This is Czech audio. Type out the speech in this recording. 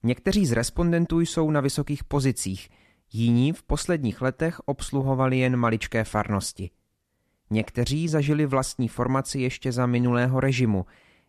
Někteří z respondentů jsou na vysokých pozicích, jiní v posledních letech obsluhovali jen maličké farnosti. Někteří zažili vlastní formaci ještě za minulého režimu,